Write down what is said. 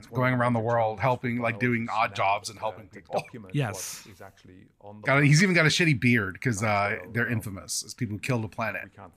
going around the world helping, like doing odd jobs and helping people. Yes. got a, He's even got a shitty beard because uh, they're infamous as people who kill the planet.